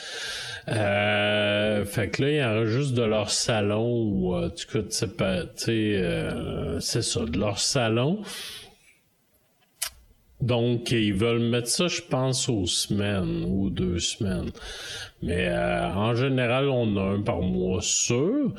Euh, fait que là, il y en juste de leur salon ou pas tu sais euh, C'est ça, de leur salon. Donc, ils veulent mettre ça, je pense, aux semaines ou deux semaines. Mais euh, en général, on a un par mois sûr. Ils euh,